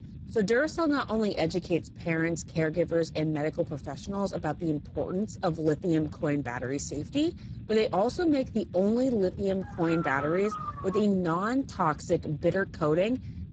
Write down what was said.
So, Duracell not only educates parents, caregivers, and medical professionals about the importance of lithium coin battery safety, but they also make the only lithium coin batteries with a non toxic bitter coating